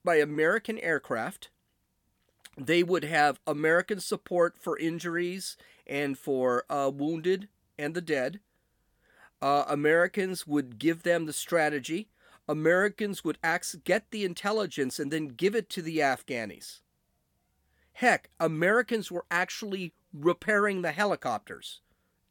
by american aircraft they would have American support for injuries and for uh, wounded and the dead. Uh, Americans would give them the strategy. Americans would ac- get the intelligence and then give it to the Afghanis. Heck, Americans were actually repairing the helicopters